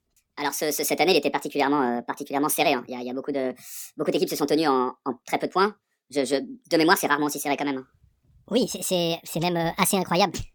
Alors, ce, ce, cette année, il était particulièrement, euh, particulièrement serré. Hein. Il, y a, il y a beaucoup, de, beaucoup d'équipes qui se sont tenues en, en très peu de points. Je, je, de mémoire, c'est rarement aussi serré quand même. Oui, c'est, c'est, c'est même assez incroyable.